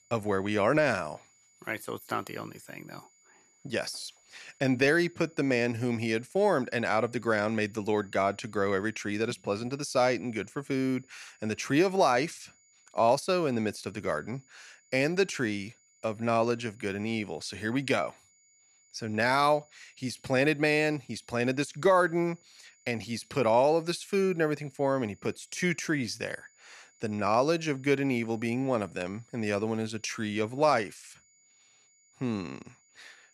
of where we are now. Right. So it's not the only thing, though. Yes. And there he put the man whom he had formed, and out of the ground made the Lord God to grow every tree that is pleasant to the sight and good for food, and the tree of life also in the midst of the garden, and the tree of knowledge of good and evil. So here we go. So now he's planted man, he's planted this garden, and he's put all of this food and everything for him, and he puts two trees there the knowledge of good and evil being one of them, and the other one is a tree of life. Hmm.